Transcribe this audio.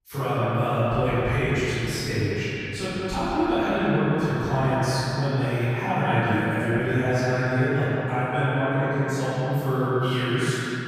From a blank page to the stage. So, talk to me about how you work with your clients when they have an idea. Everybody has an idea. Like, I've been a marketing consultant for years.